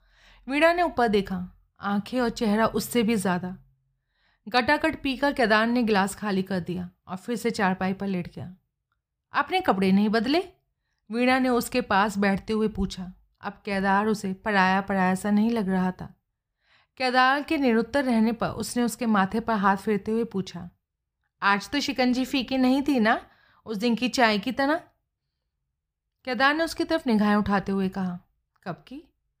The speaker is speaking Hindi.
वीणा ने ऊपर देखा आंखें और चेहरा उससे भी ज्यादा गटाकट पी कर केदार ने गिलास खाली कर दिया और फिर से चारपाई पर लेट गया अपने कपड़े नहीं बदले वीणा ने उसके पास बैठते हुए पूछा अब केदार उसे पराया पराया सा नहीं लग रहा था केदार के निरुत्तर रहने पर उसने उसके माथे पर हाथ फेरते हुए पूछा आज तो शिकंजी फीकी नहीं थी ना उस दिन की चाय की तरह केदार ने उसकी तरफ निगाहें उठाते हुए कहा कब की